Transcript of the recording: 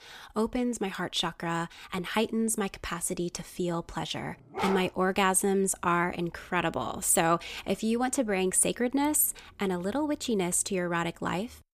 opens my heart chakra, and heightens my capacity to feel pleasure. And my orgasms are incredible. So if you want to bring sacredness and a little witchiness to your erotic life,